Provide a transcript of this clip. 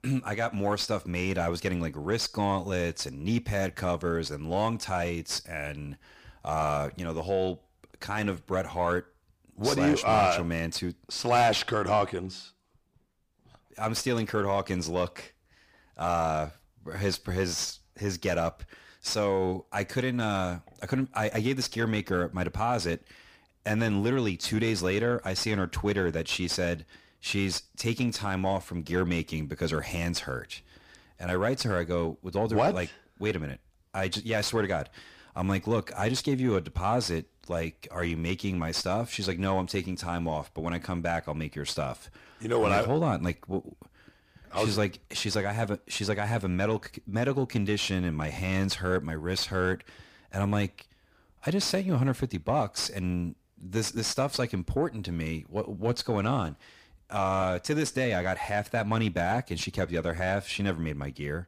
I got more stuff made. I was getting like wrist gauntlets and knee pad covers and long tights and uh, you know the whole kind of Bret Hart what slash do you, Macho uh, Man to slash Kurt Hawkins. I'm stealing Kurt Hawkins look, uh, his his his get up. So I couldn't uh, I couldn't I, I gave this gear maker my deposit, and then literally two days later, I see on her Twitter that she said she's taking time off from gear making because her hands hurt. And I write to her, I go with all the, like, wait a minute. I just, yeah, I swear to God. I'm like, look, I just gave you a deposit. Like, are you making my stuff? She's like, no, I'm taking time off. But when I come back, I'll make your stuff. You know what? I'm like, Hold I Hold on. Like, wh- she's I was, like, she's like, I have a, she's like, I have a metal medical condition and my hands hurt. My wrists hurt. And I'm like, I just sent you 150 bucks. And this, this stuff's like important to me. What, what's going on? Uh, to this day I got half that money back and she kept the other half she never made my gear.